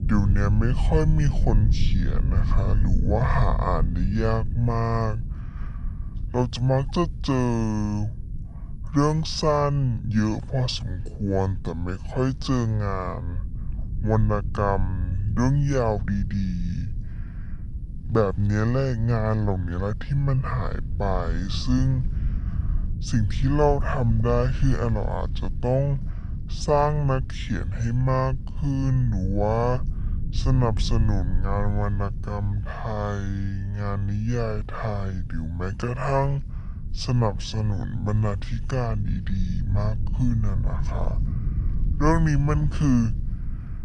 ยเดี๋ยวนี้ไม่ค่อยมีคนเขียนนะคะหรือว่าหาอ่านได้ยากมากเราจะมักจะเจอเรื่องสั้นเยอะพอสมควรแต่ไม่ค่อยเจองานวรรณกรรมเรื่องยาวดีๆแบบนี้แหละงานเหล่านี้แหละที่มันหายไปซึ่งสิ่งที่เราทําได้คือ,เ,อเราอาจจะต้องสร้างนักเขียนให้มากขึ้นหรือว่าสนับสนุนงานวรรณกรรมไทยงานนิยายไทยหรือแม้กระทั่งสนับสนุนบรรณาธิการดีๆมากขึ้นนะคะเรื่องนี้มันคื